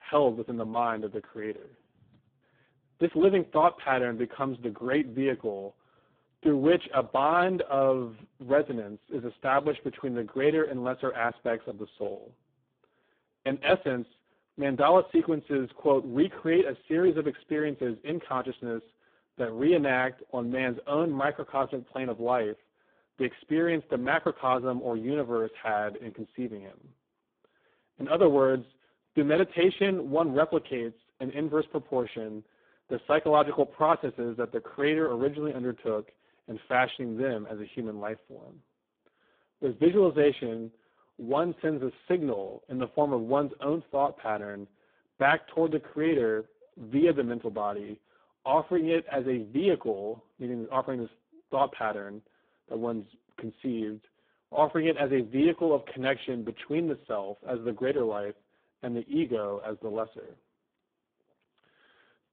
held within the mind of the Creator. This living thought pattern becomes the great vehicle through which a bond of resonance is established between the greater and lesser aspects of the soul. In essence, mandala sequences, quote, recreate a series of experiences in consciousness. That reenact on man's own microcosmic plane of life the experience the macrocosm or universe had in conceiving him. In other words, through meditation, one replicates, in inverse proportion, the psychological processes that the Creator originally undertook in fashioning them as a human life form. With visualization, one sends a signal in the form of one's own thought pattern back toward the Creator via the mental body. Offering it as a vehicle, meaning offering this thought pattern that one's conceived, offering it as a vehicle of connection between the self as the greater life and the ego as the lesser.